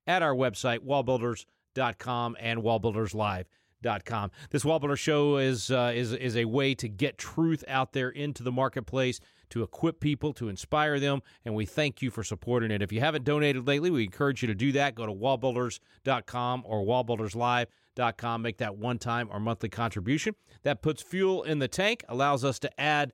at our website, wallbuilders.com and wallbuilderslive. Dot com. this wallbuilder show is, uh, is is a way to get truth out there into the marketplace to equip people to inspire them and we thank you for supporting it if you haven't donated lately we encourage you to do that go to wallbuilders.com or wallbuilderslive.com make that one-time or monthly contribution that puts fuel in the tank allows us to add